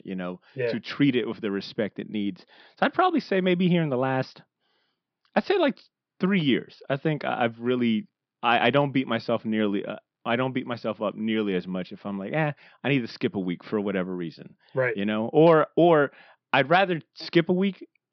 you know, yeah. to treat it with the respect it needs. So I'd probably say maybe here in the last, I'd say like three years, I think I've really, I, I don't beat myself nearly, uh, I don't beat myself up nearly as much if I'm like, eh, I need to skip a week for whatever reason. Right. You know, or, or I'd rather skip a week